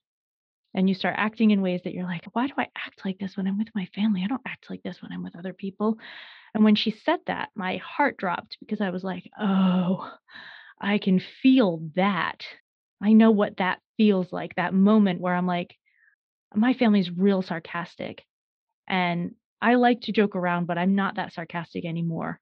And you start acting in ways that you're like, why do I act like this when I'm with my family? I don't act like this when I'm with other people. And when she said that, my heart dropped because I was like, oh, I can feel that. I know what that feels like that moment where I'm like, my family's real sarcastic. And I like to joke around, but I'm not that sarcastic anymore